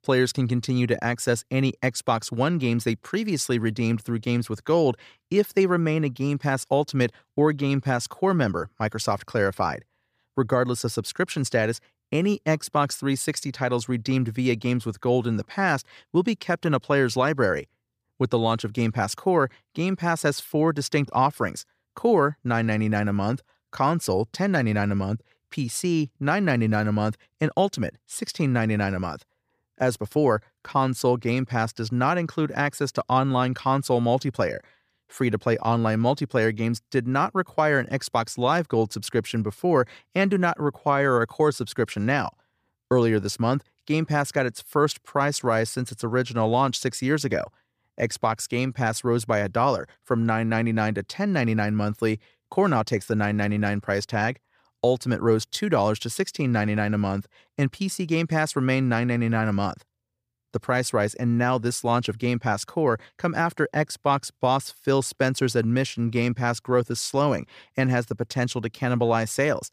Players can continue to access any Xbox One games they previously redeemed through Games with Gold if they remain a Game Pass Ultimate or Game Pass Core member, Microsoft clarified. Regardless of subscription status, any Xbox 360 titles redeemed via Games with Gold in the past will be kept in a player's library. With the launch of Game Pass Core, Game Pass has four distinct offerings: Core, 9.99 a month, Console, 10.99 a month, PC, 9.99 a month, and Ultimate, 16.99 a month. As before, Console Game Pass does not include access to online console multiplayer. Free to play online multiplayer games did not require an Xbox Live Gold subscription before and do not require a Core subscription now. Earlier this month, Game Pass got its first price rise since its original launch six years ago. Xbox Game Pass rose by a dollar from $9.99 to $10.99 monthly. Core now takes the $9.99 price tag. Ultimate rose $2 to $16.99 a month, and PC Game Pass remained $9.99 a month. The price rise and now this launch of Game Pass Core come after Xbox boss Phil Spencer's admission Game Pass growth is slowing and has the potential to cannibalize sales.